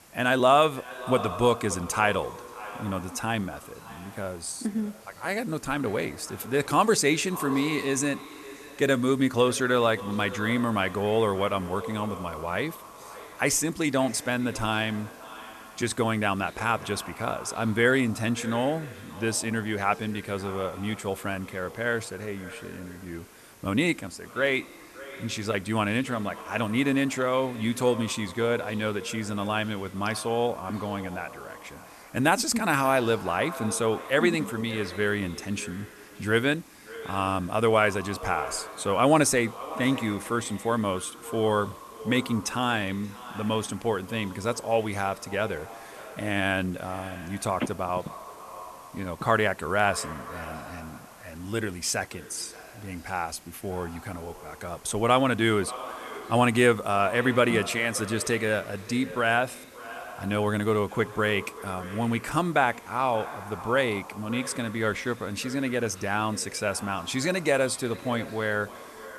And I love what the book is entitled, you know, The Time Method, because mm-hmm. like I got no time to waste. If the conversation for me isn't going to move me closer to like my dream or my goal or what I'm working on with my wife, I simply don't spend the time. Just going down that path, just because I'm very intentional. This interview happened because of a mutual friend, Kara Parrish said, Hey, you should interview Monique. I said, great. And she's like, do you want an intro? I'm like, I don't need an intro. You told me she's good. I know that she's in alignment with my soul. I'm going in that direction. And that's just kind of how I live life. And so everything for me is very intention driven. Um, otherwise I just pass. So I want to say thank you first and foremost for. Making time the most important thing because that's all we have together. And um, you talked about, you know, cardiac arrest and and and and literally seconds being passed before you kind of woke back up. So what I want to do is, I want to give uh, everybody a chance to just take a, a deep breath. I know we're going to go to a quick break. Um, when we come back out of the break, Monique's going to be our sherpa and she's going to get us down Success Mountain. She's going to get us to the point where